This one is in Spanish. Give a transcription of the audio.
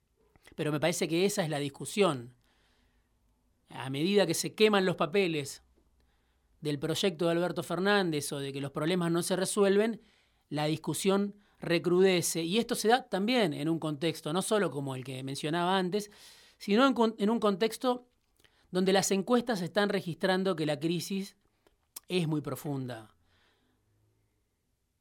pero me parece que esa es la discusión. A medida que se queman los papeles del proyecto de Alberto Fernández o de que los problemas no se resuelven, la discusión recrudece. Y esto se da también en un contexto, no solo como el que mencionaba antes, sino en un contexto donde las encuestas están registrando que la crisis es muy profunda.